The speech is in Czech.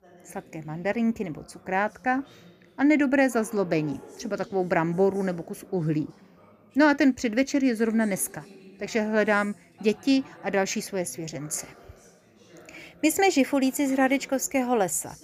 sladké mandarinky nebo cukrátka, a nedobré za zlobení, třeba takovou bramboru nebo kus uhlí. No a ten předvečer je zrovna dneska, takže hledám děti a další svoje svěřence. My jsme žifulíci z Hradečkovského lesa.